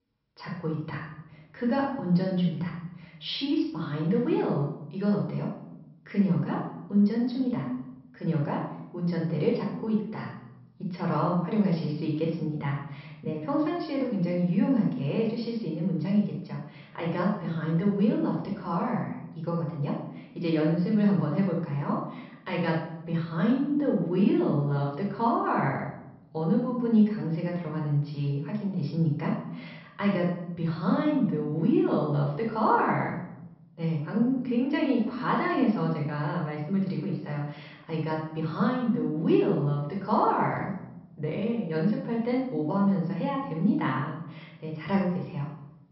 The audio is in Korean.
잡고 있다 그가 운전 중이다 She is behind the wheel 이건 어때요? 그녀가 운전 중이다 그녀가 운전대를 잡고 있다 이처럼 활용하실 수 있겠습니다. 네, 평상시에도 굉장히 유용하게 쓰실 수 있는 문장이겠죠. I got behind the wheel of the car. 이거거든요. 이제 연습을 한번 해 볼까요? I got behind the wheel of the car. 어느 부분이 강세가 들어가는지 확인되십니까? I got behind the wheel of the car. 네, 굉장히 과장해서 제가 말씀을 드리고 있어요. I got behind the wheel of the car. 네, 연습할 땐 오버하면서 해야 됩니다. 네, 잘하고 계세요.